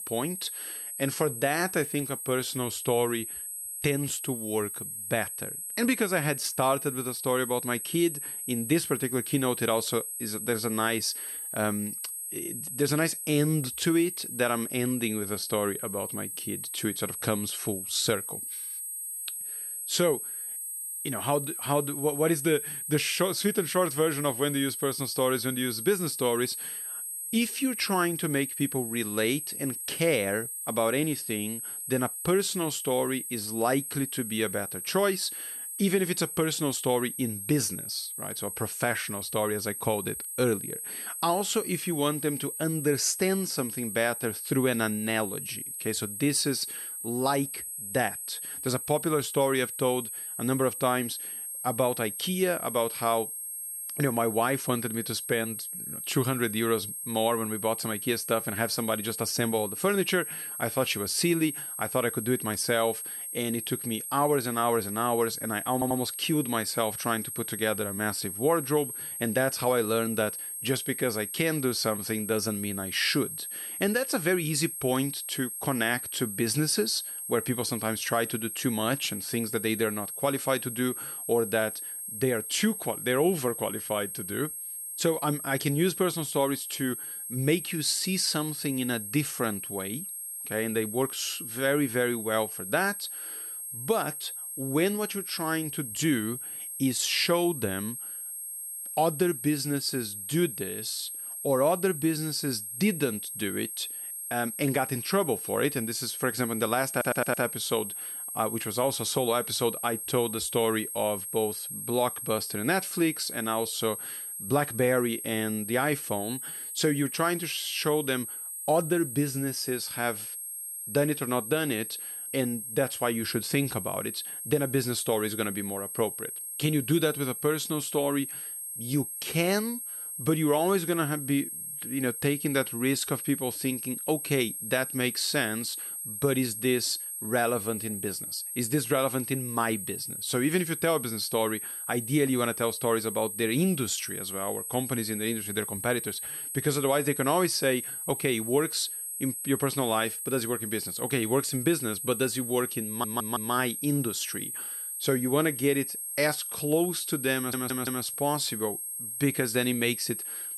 point and for that i think a personal story tends to work better and because i had started with a story about my kid in this particular keynote it also is there's a nice um, it, there's a nice end to it that I'm ending with a story about my kid. To it, sort of comes full circle. So, you know how do, how do, what, what is the the short sweet and short version of when to use personal stories, when to use business stories? If you're trying to make people relate and care about anything, then a personal story is likely to be a better choice. Even if it's a personal story in business, right? So a professional story, as I called it earlier. Also, if you want them to understand something better through an analogy. Okay. So this is like that. There's a popular story I've told a number of times about IKEA, about how. You know, my wife wanted me to spend 200 euros more when we bought some IKEA stuff and have somebody just assemble all the furniture. I thought she was silly. I thought I could do it myself. And it took me hours and hours and hours. And I almost killed myself trying to put together a massive wardrobe. And that's how I learned that just because I can do something doesn't mean I should. And that's a very easy point to connect to businesses where people sometimes try to do too much and things that they're not qualified to do or that they're too qual they're overqualified to do so i'm i can use personal stories to make you see something in a different way okay and they work very very well for that but when what you're trying to do is show them other businesses do this or other businesses didn't do it um, and got in trouble for it and this is for example in the last episode uh, which was also a solo episode. I told the story of both Blockbuster and Netflix, and also BlackBerry and the iPhone. So you're trying to show them other businesses have done it or not done it, and that's why you should think about it. Then a business story is going to be more appropriate. Can you do that with a personal story? You can, but you're always going to have to. Be- you know, taking that risk of people thinking, okay, that makes sense, but is this relevant in business? Is this relevant in my business? So, even if you tell a business story, ideally you want to tell stories about their industry as well, or companies in the industry, their competitors, because otherwise they can always say, okay, it works in your personal life, but does it work in business? Okay, it works in business, but does it work in my industry? So, you want to get it as close to them as possible because then it makes it